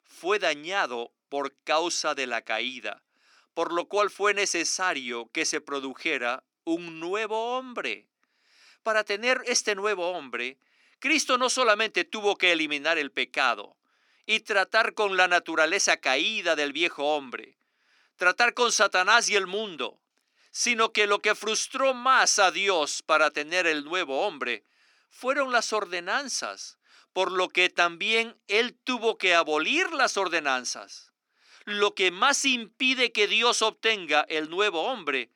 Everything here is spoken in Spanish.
fue dañado por causa de la caída, por lo cual fue necesario que se produjera un nuevo hombre. Para tener este nuevo hombre, Cristo no solamente tuvo que eliminar el pecado y tratar con la naturaleza caída del viejo hombre, tratar con Satanás y el mundo, sino que lo que frustró más a Dios para tener el nuevo hombre fueron las ordenanzas. Por lo que también él tuvo que abolir las ordenanzas. Lo que más impide que Dios obtenga el nuevo hombre